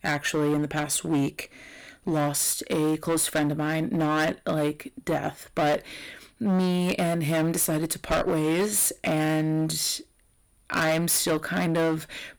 actually, in the past week, Lost a close friend of mine, not like death, but me and him decided to part ways, and I'm still kind of